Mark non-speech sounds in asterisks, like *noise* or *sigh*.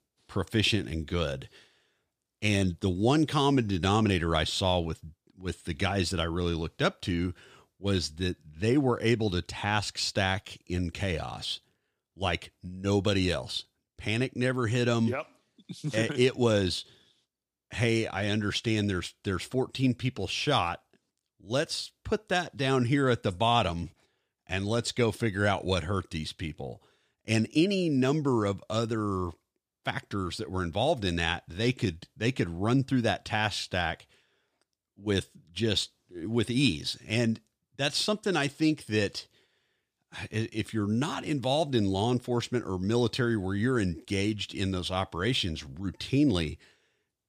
proficient and good, and the one common denominator I saw with with the guys that I really looked up to was that they were able to task stack in chaos like nobody else. Panic never hit them yep. *laughs* it was hey, I understand there's there's fourteen people shot. Let's put that down here at the bottom and let's go figure out what hurt these people and any number of other factors that were involved in that they could they could run through that task stack with just with ease and that's something i think that if you're not involved in law enforcement or military where you're engaged in those operations routinely